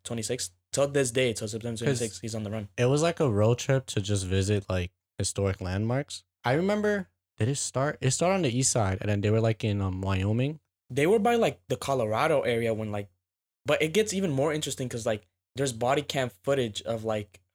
26th to this day till september 26th he's on the run it was like a road trip to just visit like historic landmarks i remember did it start it started on the east side and then they were like in um, wyoming they were by like the colorado area when like but it gets even more interesting because like there's body cam footage of like